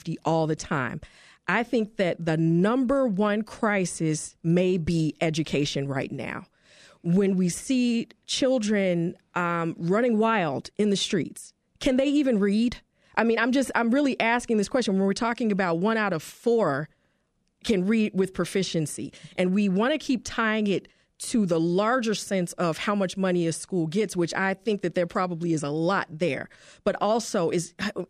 all the time. I think that the number one crisis may be education right now. When we see children um, running wild in the streets, can they even read? i mean, i'm just, i'm really asking this question when we're talking about one out of four can read with proficiency. and we want to keep tying it to the larger sense of how much money a school gets, which i think that there probably is a lot there. but also is,